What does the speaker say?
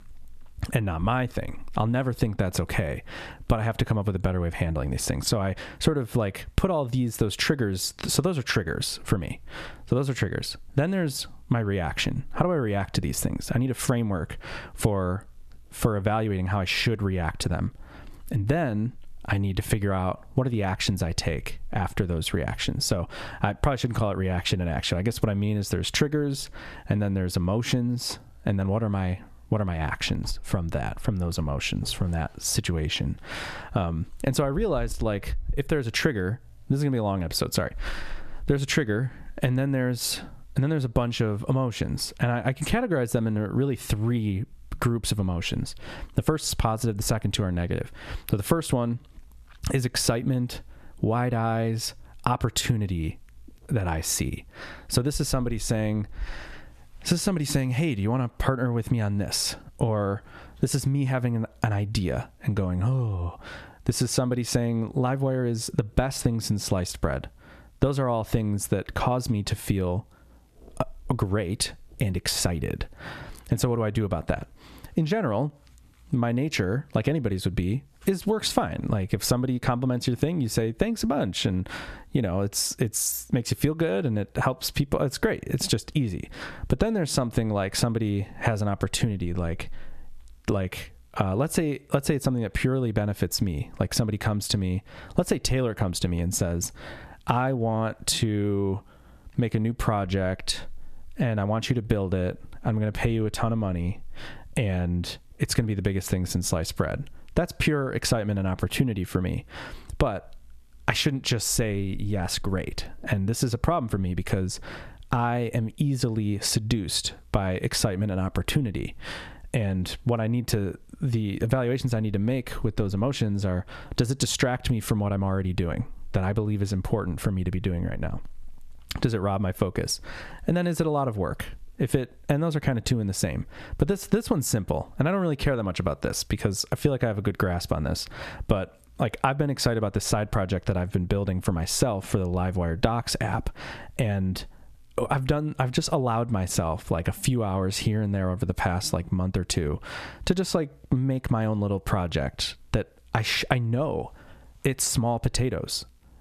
and not my thing i'll never think that's okay but i have to come up with a better way of handling these things so i sort of like put all of these those triggers so those are triggers for me so those are triggers then there's my reaction how do i react to these things i need a framework for for evaluating how i should react to them and then I need to figure out what are the actions I take after those reactions. So I probably shouldn't call it reaction and action. I guess what I mean is there's triggers, and then there's emotions, and then what are my what are my actions from that, from those emotions, from that situation. Um, and so I realized like if there's a trigger, this is gonna be a long episode. Sorry. There's a trigger, and then there's and then there's a bunch of emotions, and I, I can categorize them into really three groups of emotions. The first is positive. The second two are negative. So the first one is excitement, wide eyes, opportunity that I see. So this is somebody saying, this is somebody saying, hey, do you want to partner with me on this? Or this is me having an, an idea and going, oh, this is somebody saying LiveWire is the best thing since sliced bread. Those are all things that cause me to feel great and excited. And so what do I do about that? In general, my nature, like anybody's would be, is works fine. Like if somebody compliments your thing, you say thanks a bunch, and you know it's it's makes you feel good and it helps people. It's great. It's just easy. But then there's something like somebody has an opportunity, like like uh, let's say let's say it's something that purely benefits me. Like somebody comes to me. Let's say Taylor comes to me and says, I want to make a new project, and I want you to build it. I'm going to pay you a ton of money, and it's going to be the biggest thing since sliced bread. That's pure excitement and opportunity for me. But I shouldn't just say yes, great. And this is a problem for me because I am easily seduced by excitement and opportunity. And what I need to the evaluations I need to make with those emotions are does it distract me from what I'm already doing that I believe is important for me to be doing right now? Does it rob my focus? And then is it a lot of work? If it and those are kind of two in the same. But this this one's simple and I don't really care that much about this because I feel like I have a good grasp on this. But like I've been excited about this side project that I've been building for myself for the Livewire docs app and I've done I've just allowed myself like a few hours here and there over the past like month or two to just like make my own little project that I sh- I know it's small potatoes.